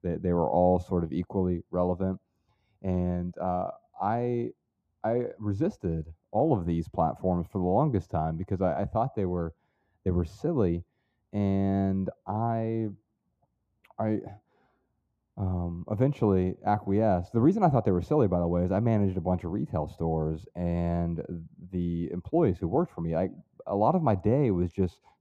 They, they were all sort of equally relevant and uh, I, I resisted all of these platforms for the longest time because I, I thought they were they were silly and I I um, eventually acquiesced. The reason I thought they were silly by the way is I managed a bunch of retail stores and the employees who worked for me I, a lot of my day was just